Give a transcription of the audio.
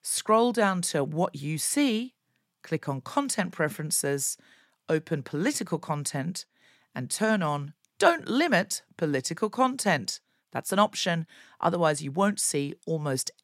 scroll down to what you see. Click on content preferences, open political content, and turn on don't limit political content. That's an option. Otherwise, you won't see almost